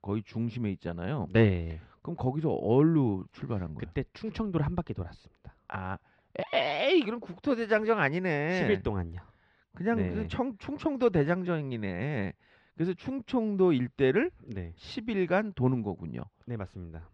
거의 중심에 있잖아요. 네. 그럼 거기서 얼루 출발한 거요 그때 충청도를 한 바퀴 돌았습니다. 아. 에이, 그럼 국토 대장정 아니네. 10일 동안. 요 그냥 네. 청, 충청도 대장정이네. 그래서 충청도 일대를 네. 10일간 도는 거군요. 네, 맞습니다.